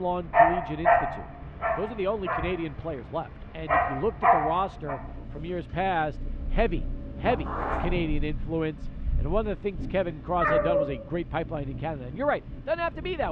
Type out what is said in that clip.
lawn collegiate institute those are the only canadian players left and if you looked at the roster from years past heavy heavy. Canadian influence, and one of the things Kevin Cross had done was a great pipeline in Canada. And you're right; doesn't have to be